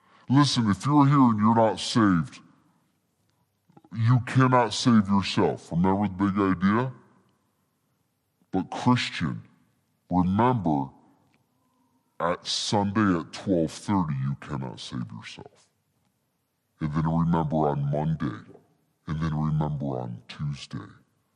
listen if you're here and you're not saved you cannot save yourself remember the big idea but christian remember at sunday at 12:30 you cannot save yourself and then remember on monday and then remember on Tuesday,